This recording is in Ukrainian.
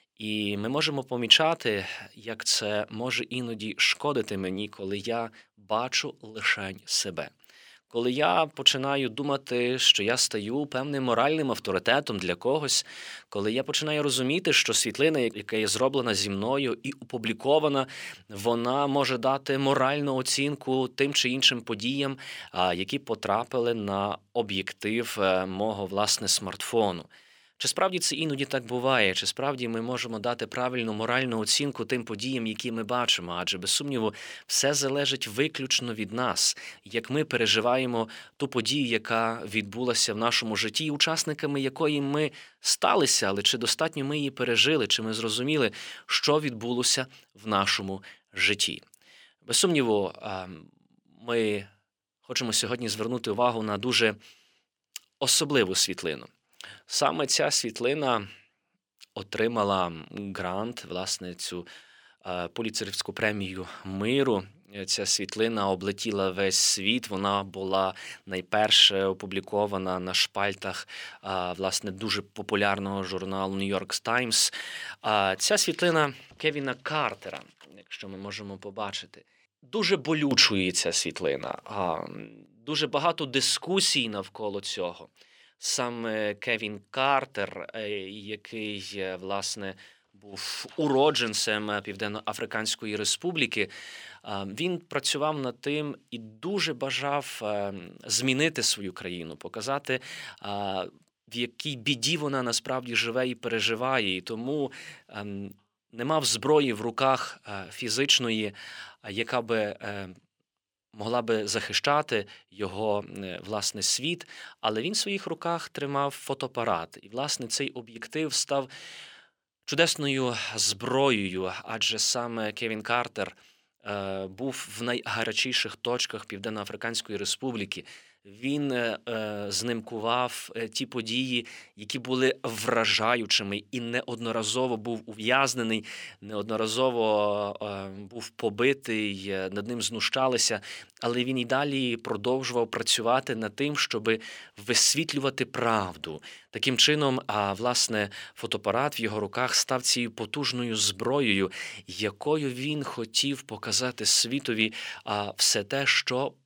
І ми можемо помічати, як це може іноді шкодити мені, коли я бачу лишень себе. Коли я починаю думати, що я стаю певним моральним авторитетом для когось, коли я починаю розуміти, що світлина, яка є зроблена зі мною і опублікована, вона може дати моральну оцінку тим чи іншим подіям, які потрапили на об'єктив мого власне смартфону. Чи справді це іноді так буває, чи справді ми можемо дати правильну моральну оцінку тим подіям, які ми бачимо, адже без сумніву, все залежить виключно від нас, як ми переживаємо ту подію, яка відбулася в нашому житті, учасниками якої ми сталися, але чи достатньо ми її пережили, чи ми зрозуміли, що відбулося в нашому житті? Без сумніву, ми хочемо сьогодні звернути увагу на дуже особливу світлину. Саме ця світлина отримала грант, власне, цю поліцейську премію миру. Ця світлина облетіла весь світ. Вона була найперше опублікована на шпальтах а, власне, дуже популярного журналу Нью-Йорк Таймс. ця світлина Кевіна Картера, якщо ми можемо побачити, дуже болючує ця світлина, а, дуже багато дискусій навколо цього. Сам Кевін Картер, який власне, був уродженцем Південно-Африканської Республіки, він працював над тим і дуже бажав змінити свою країну, показати, в якій біді вона насправді живе і переживає. І тому не мав зброї в руках фізичної, яка би... Могла би захищати його власне світ, але він в своїх руках тримав фотоапарат, і, власне, цей об'єктив став чудесною зброєю. Адже саме Кевін Картер е, був в найгарячіших точках Південно Африканської Республіки. Він е, з кував, е, ті події, які були вражаючими, і неодноразово був ув'язнений, неодноразово е, був побитий, над ним знущалися, але він і далі продовжував працювати над тим, щоб висвітлювати правду. Таким чином, а власне фотоапарат в його руках став цією потужною зброєю, якою він хотів показати світові, а все те, що